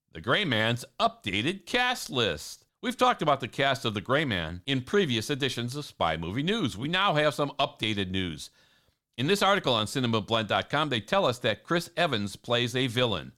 The Gray Man's updated cast list. We've talked about the cast of The Gray Man in previous editions of Spy Movie News. We now have some updated news. In this article on cinemablend.com, they tell us that Chris Evans plays a villain.